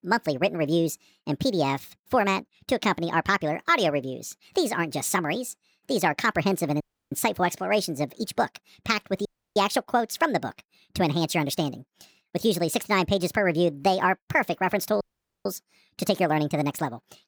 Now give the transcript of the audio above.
monthly written reviews in PDF format to accompany our popular audio reviews. These aren't just summaries these are comprehensive and insightful explorations of each book packed with the actual quotes from the book to enhance your understanding with usually 69 pages per review they are perfect reference tools to take your learning to the next level